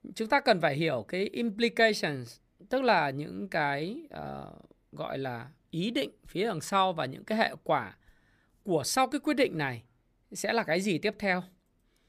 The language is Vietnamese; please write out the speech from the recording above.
chúng ta cần phải hiểu cái implications tức là những cái uh, gọi là ý định phía đằng sau và những cái hệ quả của sau cái quyết định này sẽ là cái gì tiếp theo